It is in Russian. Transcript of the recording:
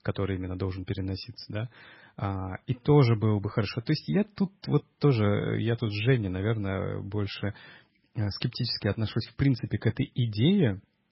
который именно должен переноситься, да, а, и mm-hmm. тоже было бы хорошо. То есть, я тут, вот тоже, я тут с Женей, наверное, больше скептически отношусь, в принципе, к этой идее